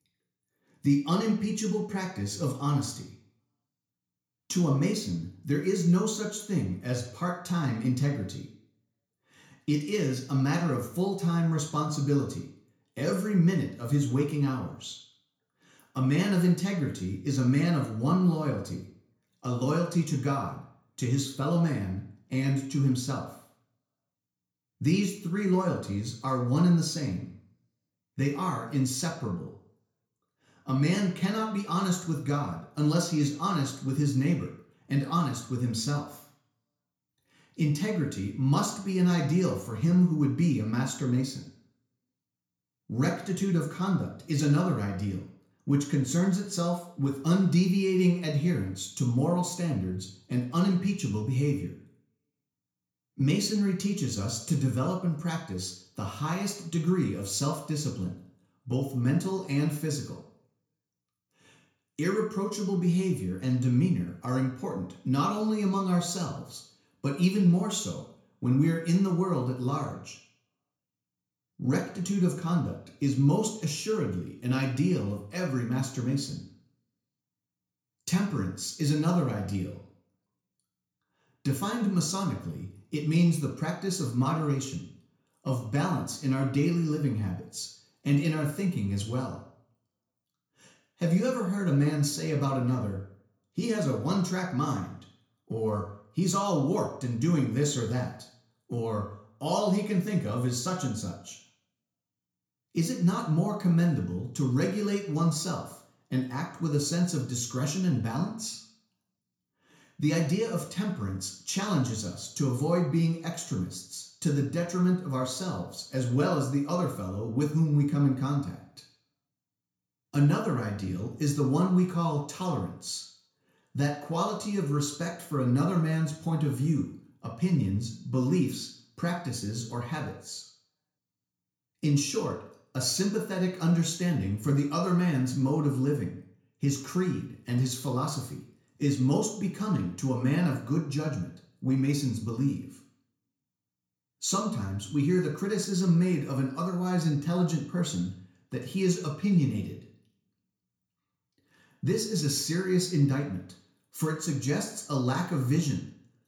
the unimpeachable practice of honesty. To a Mason, there is no such thing as part time integrity. It is a matter of full time responsibility, every minute of his waking hours. A man of integrity is a man of one loyalty a loyalty to God, to his fellow man, and to himself. These three loyalties are one and the same, they are inseparable. A man cannot be honest with God unless he is honest with his neighbor and honest with himself. Integrity must be an ideal for him who would be a master mason. Rectitude of conduct is another ideal, which concerns itself with undeviating adherence to moral standards and unimpeachable behavior. Masonry teaches us to develop and practice the highest degree of self discipline, both mental and physical. Irreproachable behavior and demeanor are important not only among ourselves, but even more so when we are in the world at large. Rectitude of conduct is most assuredly an ideal of every Master Mason. Temperance is another ideal. Defined Masonically, it means the practice of moderation, of balance in our daily living habits, and in our thinking as well. Have you ever heard a man say about another, he has a one track mind, or he's all warped in doing this or that, or all he can think of is such and such? Is it not more commendable to regulate oneself and act with a sense of discretion and balance? The idea of temperance challenges us to avoid being extremists to the detriment of ourselves as well as the other fellow with whom we come in contact. Another ideal is the one we call tolerance, that quality of respect for another man's point of view, opinions, beliefs, practices, or habits. In short, a sympathetic understanding for the other man's mode of living, his creed, and his philosophy, is most becoming to a man of good judgment, we Masons believe. Sometimes we hear the criticism made of an otherwise intelligent person that he is opinionated. This is a serious indictment, for it suggests a lack of vision,